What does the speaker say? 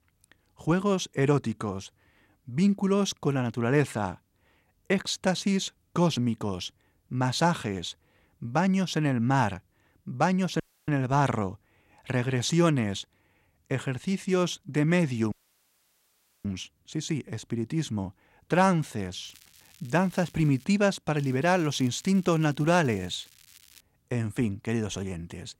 juegos eróticos, vínculos con la naturaleza. Éxtasis cósmicos, masajes, baños en el mar, baños en el barro, regresiones, ejercicios de mediums, sí, sí, espiritismo, trances, danzas primitivas para liberar los instintos naturales. En fin, queridos oyentes,